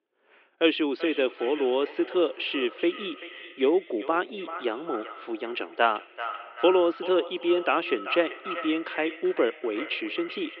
。二十五岁的佛罗斯特是非裔，由古巴裔养母抚养长大。佛罗斯特一边打选战，一边开 Uber 维持生计